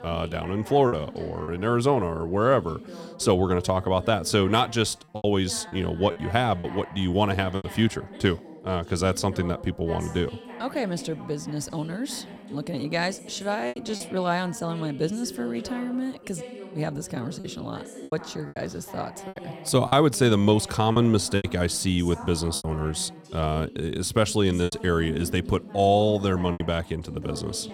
uh, down in Florida or in Arizona or wherever. So we're going to talk about that. So, not just always, you know, what you have, but what do you want to have in the future, too? Because uh, that's something that people want to do. Okay, Mr. Business Owners, I'm looking at you guys, should I just rely on selling my business for retirement? Because we have this conversation a lot. What's your guys' thoughts there? So I would say the most common mistake I see with business owners, uh, especially in this area, is they put all their money back into the business